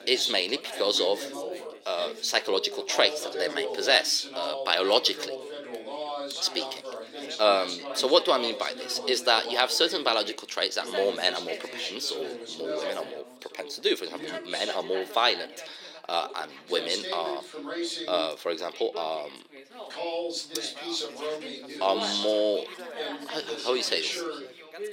it's mainly because of uh, psychological traits that they may possess uh, biologically Speaking. Um, so, what do I mean by this? Is that you have certain biological traits that more men are more propense, or more women are more propense to do. For example, men are more violent, uh, and women are, uh, for example, um, are more. How do you say this?